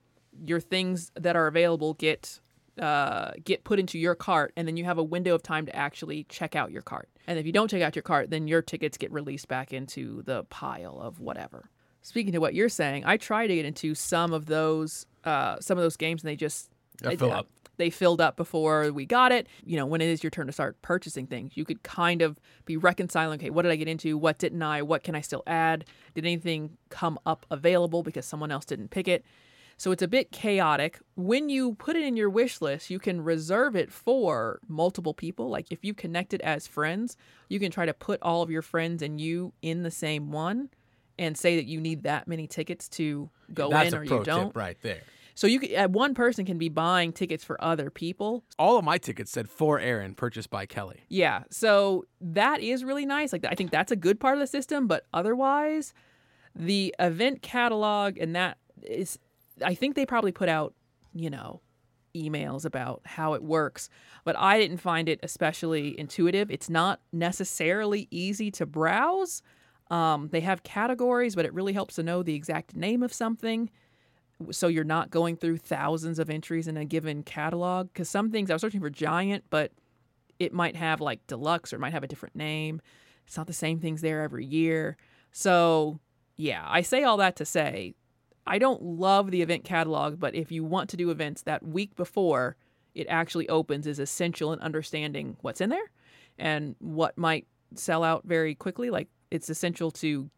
your things that are available get. Uh, get put into your cart and then you have a window of time to actually check out your cart and if you don't check out your cart then your tickets get released back into the pile of whatever speaking to what you're saying i try to get into some of those uh, some of those games and they just fill they, up. Uh, they filled up before we got it you know when it is your turn to start purchasing things you could kind of be reconciling okay what did i get into what didn't i what can i still add did anything come up available because someone else didn't pick it so it's a bit chaotic. When you put it in your wish list, you can reserve it for multiple people. Like if you connect it as friends, you can try to put all of your friends and you in the same one and say that you need that many tickets to go that's in or a pro you don't. Tip right there. So you at one person can be buying tickets for other people. All of my tickets said for Aaron purchased by Kelly. Yeah. So that is really nice. Like I think that's a good part of the system. But otherwise, the event catalog and that is I think they probably put out, you know, emails about how it works, but I didn't find it especially intuitive. It's not necessarily easy to browse. Um, they have categories, but it really helps to know the exact name of something. So you're not going through thousands of entries in a given catalog. Because some things I was searching for giant, but it might have like deluxe or it might have a different name. It's not the same things there every year. So, yeah, I say all that to say. I don't love the event catalog, but if you want to do events that week before it actually opens, is essential in understanding what's in there and what might sell out very quickly. Like it's essential to